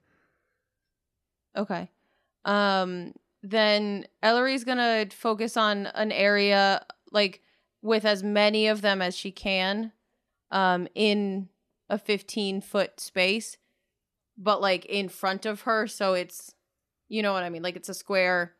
okay um then ellery's gonna focus on an area like with as many of them as she can um in a 15 foot space but like in front of her so it's you know what i mean like it's a square